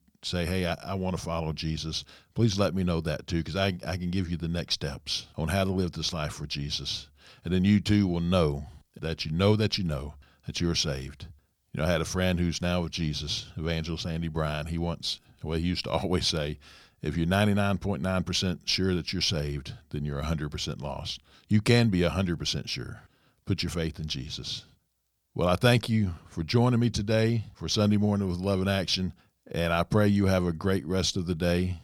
say, "Hey, I, I want to follow Jesus," please let me know that too, because I I can give you the next steps on how to live this life for Jesus, and then you too will know that you know that you know that you are saved. You know, I had a friend who's now with Jesus, evangelist Andy Bryan. He once well he used to always say. If you're 99.9% sure that you're saved, then you're 100% lost. You can be 100% sure. Put your faith in Jesus. Well, I thank you for joining me today for Sunday morning with Love and Action. And I pray you have a great rest of the day.